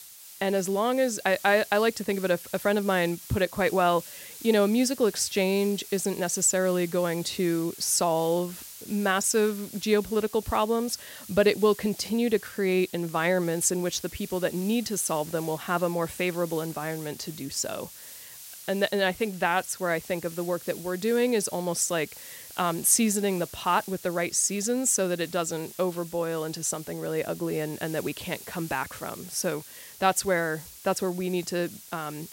And as long as I, I, I like to think of it, a, f- a friend of mine put it quite well. You know, a musical exchange isn't necessarily going to solve massive geopolitical problems, but it will continue to create environments in which the people that need to solve them will have a more favorable environment to do so. And, th- and I think that's where I think of the work that we're doing is almost like um, seasoning the pot with the right seasons so that it doesn't overboil into something really ugly and, and that we can't come back from. So that's where, that's where we need to, um,